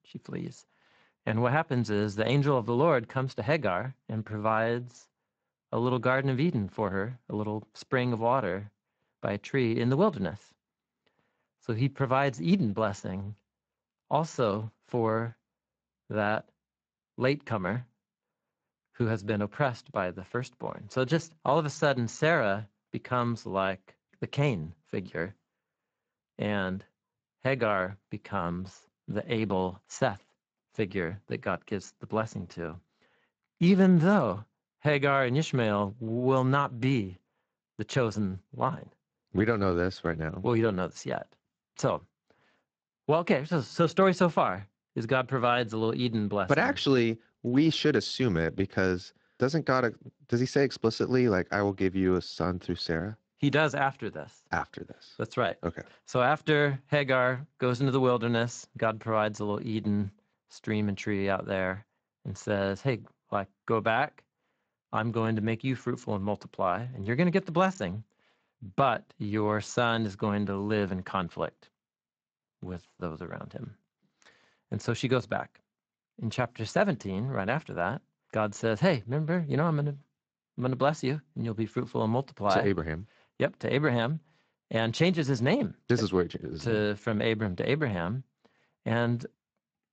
she flees. And what happens is the angel of the Lord comes to Hagar and provides a little Garden of Eden for her, a little spring of water by a tree in the wilderness. So he provides Eden blessing also for that latecomer who has been oppressed by the firstborn. So just all of a sudden, Sarah becomes like the Cain figure, and Hagar becomes the Abel Seth figure that God gives the blessing to, even though Hagar and Ishmael will not be the chosen line. We don't know this right now. Well, you we don't know this yet so well okay so, so story so far is god provides a little eden blessing but actually we should assume it because doesn't god does he say explicitly like i will give you a son through sarah he does after this after this that's right okay so after hagar goes into the wilderness god provides a little eden stream and tree out there and says hey like go back i'm going to make you fruitful and multiply and you're going to get the blessing but your son is going to live in conflict with those around him. And so she goes back. In chapter 17, right after that, God says, hey, remember, you know, I'm going gonna, I'm gonna to bless you and you'll be fruitful and multiply. To Abraham. Yep, to Abraham. And changes his name. This is to, where it changes. His name. To, from Abram to Abraham. And